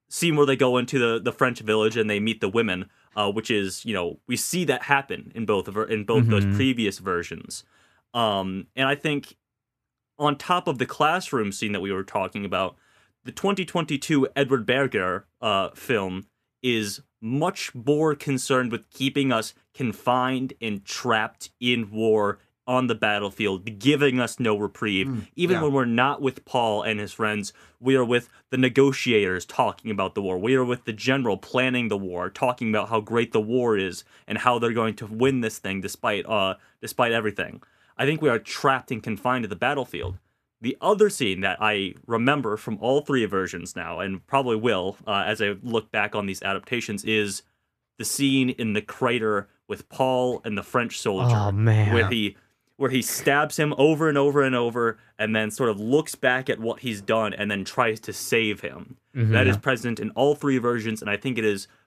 uh, scene where they go into the, the French village and they meet the women, uh, which is you know we see that happen in both of in both mm-hmm. those previous versions. Um, and I think, on top of the classroom scene that we were talking about, the twenty twenty two Edward Berger uh, film is much more concerned with keeping us confined and trapped in war on the battlefield, giving us no reprieve. Mm, Even yeah. when we're not with Paul and his friends, we are with the negotiators talking about the war. We are with the general planning the war, talking about how great the war is and how they're going to win this thing, despite uh, despite everything. I think we are trapped and confined to the battlefield. The other scene that I remember from all three versions now and probably will uh, as I look back on these adaptations is the scene in the crater with Paul and the French soldier oh, man. where he where he stabs him over and over and over and then sort of looks back at what he's done and then tries to save him. Mm-hmm. That yeah. is present in all three versions and I think it is